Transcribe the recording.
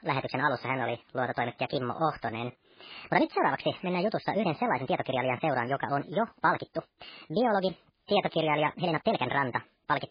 lähetyksen alussa. Hän oli luototoimittaja Kimmo Ohtonen. Mutta nyt seuraavaksi mennään jutussa yhden sellaisen tietokirjailijan seuraan, joka on jo palkittu. Biologi, tietokirjailija Helena Telkänranta